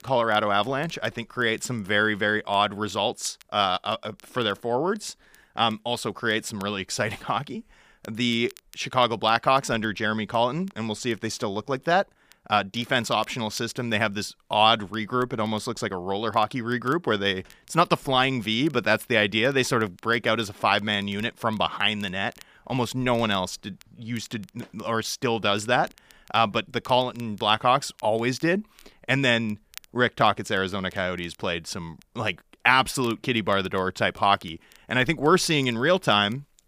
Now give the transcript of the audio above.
Colorado Avalanche, I think, creates some very, very odd results uh, uh, for their forwards. Um, also creates some really exciting hockey. The Chicago Blackhawks under Jeremy Colliton, and we'll see if they still look like that. Uh, defense optional system. They have this odd regroup. It almost looks like a roller hockey regroup where they. It's not the flying V, but that's the idea. They sort of break out as a five-man unit from behind the net. Almost no one else did used to or still does that. Uh, but the Colton Blackhawks always did. And then Rick Tockett's Arizona Coyotes played some like absolute kitty bar the door type hockey. And I think we're seeing in real time